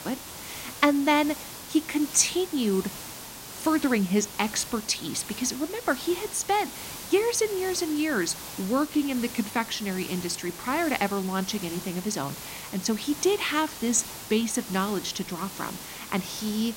And then he continued. Furthering his expertise. Because remember, he had spent years and years and years working in the confectionery industry prior to ever launching anything of his own. And so he did have this base of knowledge to draw from. And he